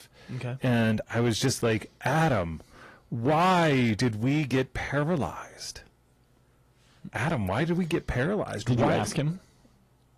Okay. And I was just like, Adam, why did we get paralyzed? Adam, why did we get paralyzed? Did why? Did you ask him?